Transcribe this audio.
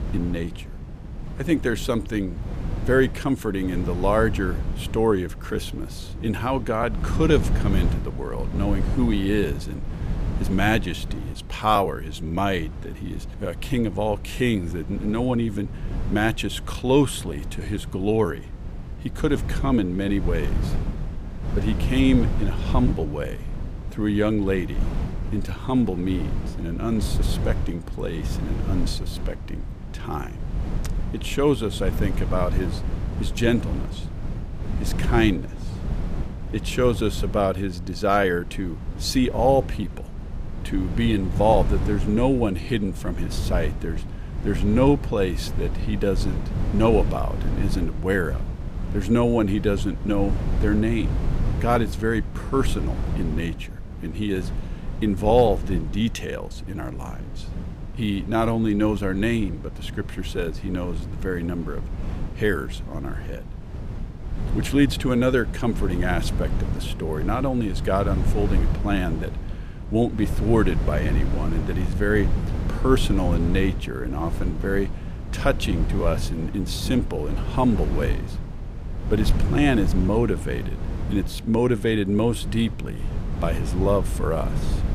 in nature. I think there's something very comforting in the larger story of Christmas, in how God could have come into the world knowing who he is and his majesty, his power, his might, that he is a king of all kings, that no one even matches closely to his glory. He could have come in many ways, but he came in a humble way through a young lady into humble means in an unsuspecting place in an unsuspecting time. It shows us, I think, about his, his gentleness, his kindness. It shows us about his desire to see all people, to be involved, that there's no one hidden from his sight, there's, there's no place that he doesn't know about and isn't aware of. There's no one he doesn't know their name. God is very personal in nature, and he is involved in details in our lives. He not only knows our name, but the scripture says he knows the very number of hairs on our head. Which leads to another comforting aspect of the story. Not only is God unfolding a plan that won't be thwarted by anyone, and that he's very personal in nature and often very touching to us in, in simple and humble ways. But His plan is motivated, and it's motivated most deeply by His love for us